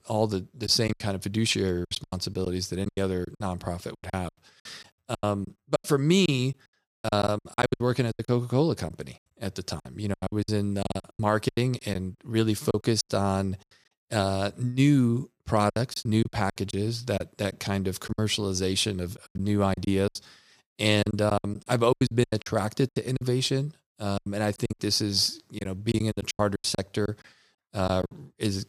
all the, the same kind of fiduciary responsibilities that any other nonprofit would have. Um, but for me, um, I was working at the Coca Cola company at the time. You know, I was in uh marketing and really focused on uh new products, new packages that that kind of commercialization of, of new ideas. And um I've always been attracted to innovation, um and I think this is, you know, being in the charter sector uh is